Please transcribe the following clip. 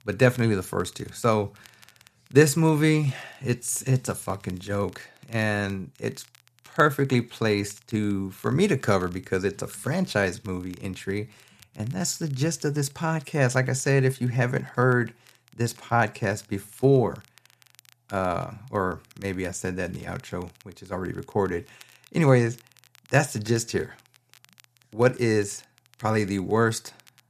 but definitely the first two. So this movie, it's it's a fucking joke. And it's perfectly placed to for me to cover because it's a franchise movie entry. And that's the gist of this podcast. Like I said, if you haven't heard this podcast before. Uh, or maybe I said that in the outro, which is already recorded. Anyways, that's the gist here. What is probably the worst